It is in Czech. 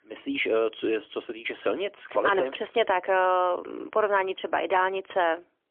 Myslíš, co se týče silnic, kvality? Ano, přesně tak. Porovnání třeba i